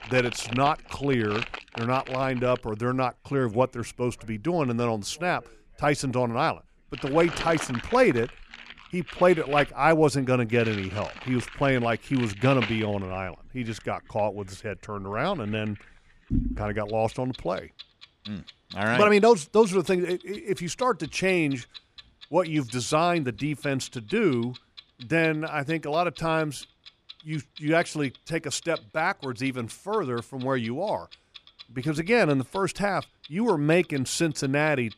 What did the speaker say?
that it's not clear. They're not lined up, or they're not clear of what they're supposed to be doing, and then on the snap, Tyson's on an island. But the way Tyson played it, he played it like I wasn't going to get any help. He was playing like he was going to be on an island. He just got caught with his head turned around, and then kind of got lost on the play. Mm, all right. But I mean, those those are the things. If you start to change what you've designed the defense to do, then I think a lot of times you you actually take a step backwards even further from where you are. Because again, in the first half, you were making Cincinnati